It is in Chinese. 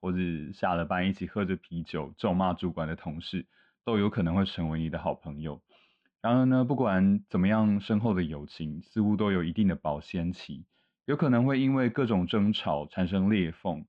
是下了班一起喝着啤酒咒骂主管的同事。都有可能会成为你的好朋友，然而呢，不管怎么样，深厚的友情似乎都有一定的保鲜期，有可能会因为各种争吵产生裂缝